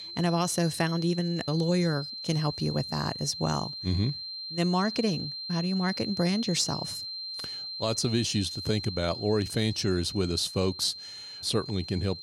and i've also found even a lawyer can help you with that as well mm-hmm. and then marketing how do you market and brand yourself lots of issues to think about. Lori Fancher is with us folks certainly can help